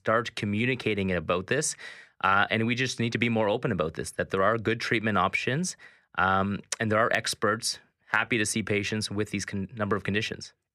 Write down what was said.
communicating about this. Uh, and we just need to be more open about this that there are good treatment options, um, and there are experts happy to see patients with these con- number of conditions.